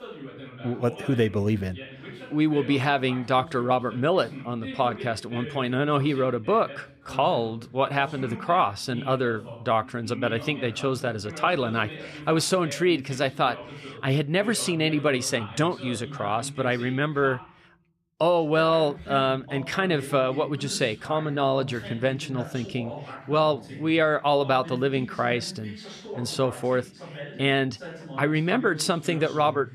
what who they believe in. We will be having Dr. Robert Millet on the podcast at one point. I know he wrote a book called what happened to the cross and other doctrines but i think they chose that as a title and i I was so intrigued because i thought i had never seen anybody saying don't use a cross but i remember oh well um, and kind of uh, what would you say common knowledge or conventional thinking well we are all about the living christ and, and so forth and i remembered something that robert